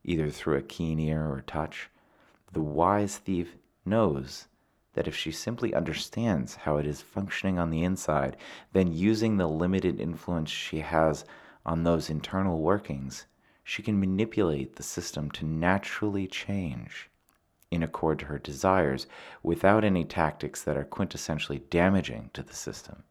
either through a keen ear or touch. The wise thief knows that if she simply understands how it is functioning on the inside, then using the limited influence she has on those internal workings, she can manipulate the system to naturally change in accord to her desires without any tactics that are quintessentially damaging to the system.